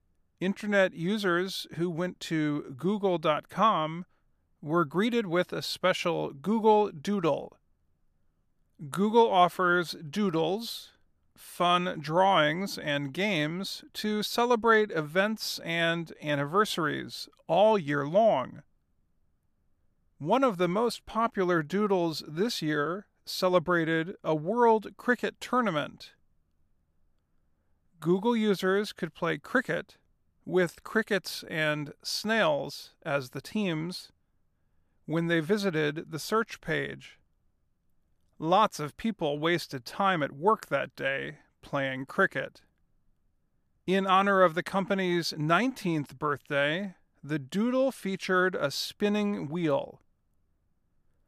Internet users who went to Google.com were greeted with a special Google Doodle. Google offers doodles, fun drawings, and games to celebrate events and anniversaries all year long. One of the most popular doodles this year celebrated a world cricket tournament. Google users could play cricket. With crickets and snails as the teams, when they visited the search page. Lots of people wasted time at work that day playing cricket. In honor of the company's 19th birthday, the Doodle featured a spinning wheel.